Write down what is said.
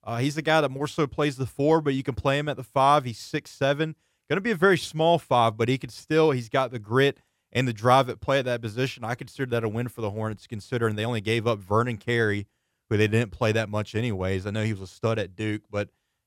uh, he's the guy that more so plays the four, but you can play him at the five. He's six seven, going to be a very small five, but he could still. He's got the grit and the drive at play at that position. I consider that a win for the Hornets, considering they only gave up Vernon Carey, who they didn't play that much anyways. I know he was a stud at Duke, but